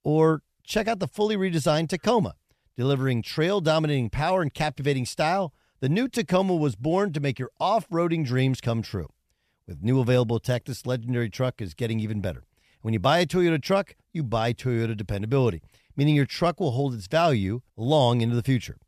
Or Check out the fully redesigned Tacoma. Delivering trail dominating power and captivating style, the new Tacoma was born to make your off roading dreams come true. With new available tech, this legendary truck is getting even better. When you buy a Toyota truck, you buy Toyota dependability, meaning your truck will hold its value long into the future.